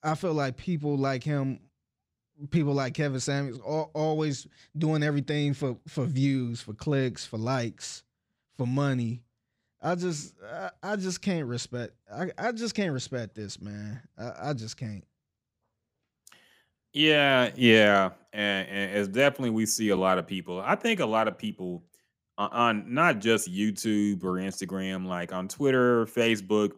I feel like people like him, people like Kevin Samuels, all, always doing everything for for views, for clicks, for likes, for money. I just, I, I just can't respect. I I just can't respect this, man. I, I just can't yeah yeah and it's definitely we see a lot of people i think a lot of people on, on not just youtube or instagram like on twitter or facebook